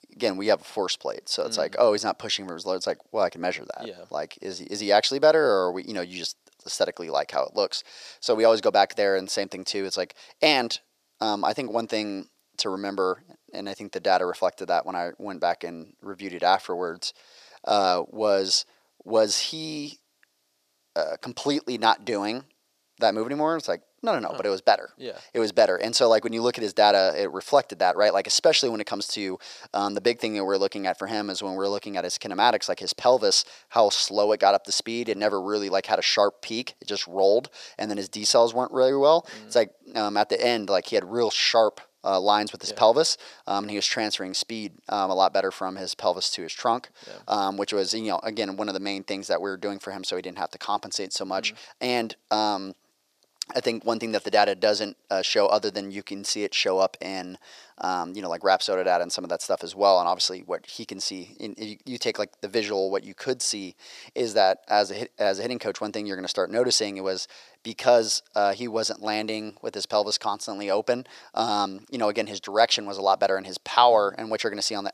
Again, we have a force plate, so it's mm-hmm. like, oh, he's not pushing versus load. It's like, well, I can measure that. Yeah. Like, is he, is he actually better, or are we, you know, you just aesthetically like how it looks. So we always go back there, and same thing too. It's like, and um, I think one thing to remember, and I think the data reflected that when I went back and reviewed it afterwards, uh, was was he uh, completely not doing that move anymore? It's like no no no uh-huh. but it was better yeah it was better and so like when you look at his data it reflected that right like especially when it comes to um, the big thing that we're looking at for him is when we're looking at his kinematics like his pelvis how slow it got up to speed it never really like had a sharp peak it just rolled and then his d cells weren't really well mm-hmm. it's like um, at the end like he had real sharp uh, lines with his yeah. pelvis um, and he was transferring speed um, a lot better from his pelvis to his trunk yeah. um, which was you know again one of the main things that we were doing for him so he didn't have to compensate so much mm-hmm. and um, I think one thing that the data doesn't uh, show other than you can see it show up in um, you know like rap soda data and some of that stuff as well and obviously what he can see in you take like the visual what you could see is that as a as a hitting coach one thing you're going to start noticing it was because uh, he wasn't landing with his pelvis constantly open, um, you know again, his direction was a lot better and his power and what you're gonna see on